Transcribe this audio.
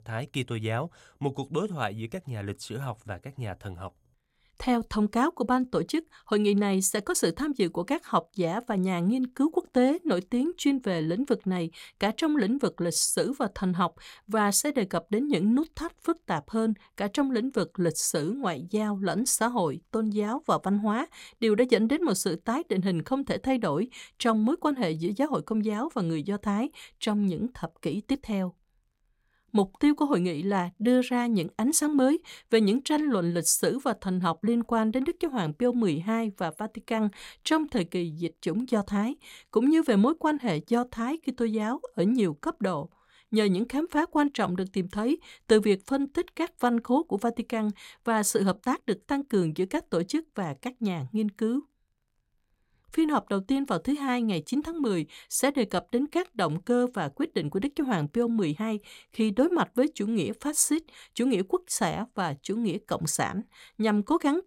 Thái Kitô giáo, một cuộc đối thoại giữa các nhà lịch sử học và các nhà thần học theo thông cáo của ban tổ chức hội nghị này sẽ có sự tham dự của các học giả và nhà nghiên cứu quốc tế nổi tiếng chuyên về lĩnh vực này cả trong lĩnh vực lịch sử và thành học và sẽ đề cập đến những nút thắt phức tạp hơn cả trong lĩnh vực lịch sử ngoại giao lãnh xã hội tôn giáo và văn hóa điều đã dẫn đến một sự tái định hình không thể thay đổi trong mối quan hệ giữa giáo hội công giáo và người do thái trong những thập kỷ tiếp theo mục tiêu của hội nghị là đưa ra những ánh sáng mới về những tranh luận lịch sử và thần học liên quan đến Đức Giáo Hoàng Pio XII và Vatican trong thời kỳ dịch chủng Do Thái, cũng như về mối quan hệ Do Thái Kitô tô giáo ở nhiều cấp độ. Nhờ những khám phá quan trọng được tìm thấy từ việc phân tích các văn khố của Vatican và sự hợp tác được tăng cường giữa các tổ chức và các nhà nghiên cứu. Phiên họp đầu tiên vào thứ hai ngày 9 tháng 10 sẽ đề cập đến các động cơ và quyết định của Đức cho hoàng Pio 12 khi đối mặt với chủ nghĩa phát xít, chủ nghĩa quốc xã và chủ nghĩa cộng sản, nhằm cố gắng